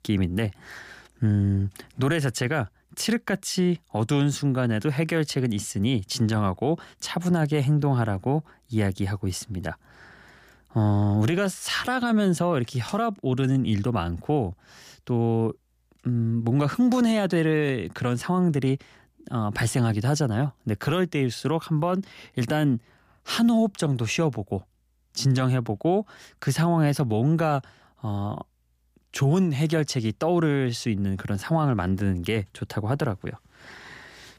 음, 노래 자체가 칠흑같이 어두운 순간에도 해결책은 있으니 진정하고 차분하게 행동하라고 이야기하고 있습니다. 어, 우리가 살아가면서 이렇게 혈압 오르는 일도 많고 또음 뭔가 흥분해야 될 그런 상황들이 어 발생하기도 하잖아요. 근데 그럴 때일수록 한번 일단 한 호흡 정도 쉬어보고 진정해보고 그 상황에서 뭔가 어 좋은 해결책이 떠오를 수 있는 그런 상황을 만드는 게 좋다고 하더라고요.